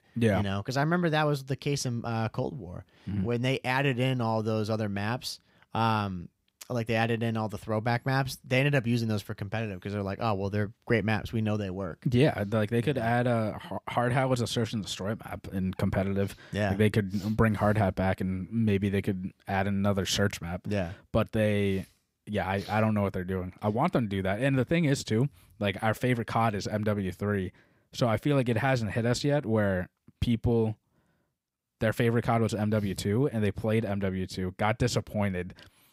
Yeah, you know, because I remember that was the case in uh, Cold War mm-hmm. when they added in all those other maps. Um, like they added in all the throwback maps, they ended up using those for competitive because they're like, oh, well, they're great maps. We know they work. Yeah, like they could add a hard hat was a search and destroy map in competitive. Yeah, like they could bring hard hat back and maybe they could add another search map. Yeah, but they. Yeah, I, I don't know what they're doing. I want them to do that. And the thing is, too, like our favorite COD is MW3. So I feel like it hasn't hit us yet where people, their favorite COD was MW2 and they played MW2, got disappointed.